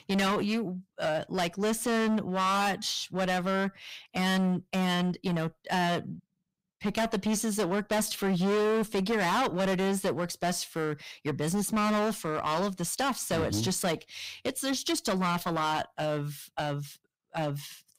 You know, you uh, like listen, watch, whatever, and and you know, uh pick out the pieces that work best for you, figure out what it is that works best for your business model for all of the stuff. So mm-hmm. it's just like it's there's just an awful lot of of of